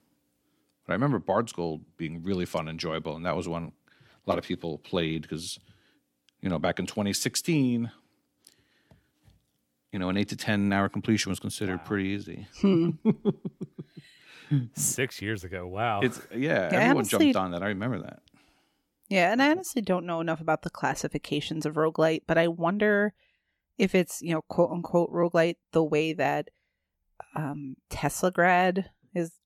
but I remember Bard's gold being really fun and enjoyable, and that was one a lot of people played because you know, back in 2016, you know an eight to ten hour completion was considered wow. pretty easy. Six years ago, Wow it's, yeah, everyone honestly, jumped on that. I remember that. Yeah, and I honestly don't know enough about the classifications of roguelite, but I wonder if it's you know quote unquote roguelite the way that um, Teslagrad. Is